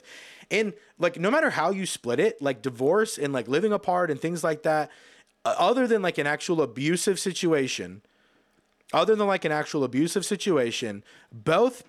And like, no matter how you split it, like divorce and like living apart and things like that, other than like an actual abusive situation. Other than like an actual abusive situation, both